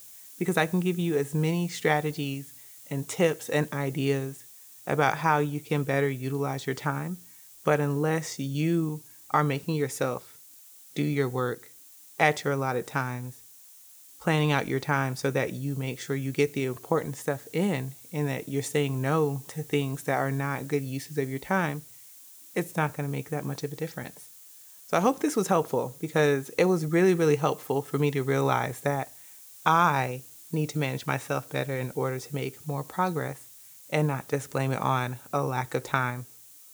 Because I can give you as many strategies and tips and ideas about how you can better utilize your time. But unless you are making yourself do your work at your allotted times, planning out your time so that you make sure you get the important stuff in and that you're saying no to things that are not good uses of your time, it's not gonna make that much of a difference. So I hope this was helpful because it was really, really helpful for me to realize that I need to manage myself better in order to make more progress and not just blame it on a lack of time